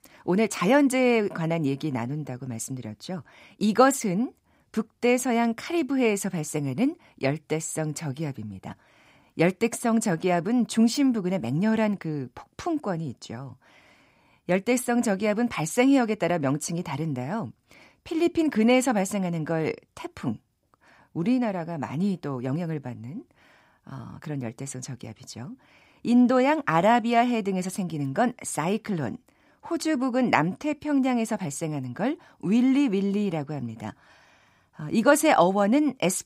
오늘 자연재해에 관한 얘기 나눈다고 말씀드렸죠. 이것은 북대서양 카리브해에서 발생하는 열대성 저기압입니다. 열대성 저기압은 중심부근에 맹렬한 그 폭풍권이 있죠. 열대성 저기압은 발생해역에 따라 명칭이 다른데요. 필리핀 근해에서 발생하는 걸 태풍, 우리나라가 많이 또 영향을 받는 그런 열대성 저기압이죠. 인도양 아라비아해 등에서 생기는 건 사이클론. 호주북은 남태평양에서 발생하는 걸 윌리윌리라고 합니다. 이것의 어원은